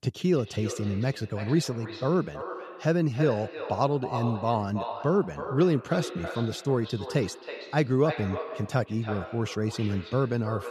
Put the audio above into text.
tequila tasting in Mexico and recently bourbon Heaven Hill Bottled in Bond bourbon it really impressed me from the story to the taste. I grew up in Kentucky where horse racing and bourbon are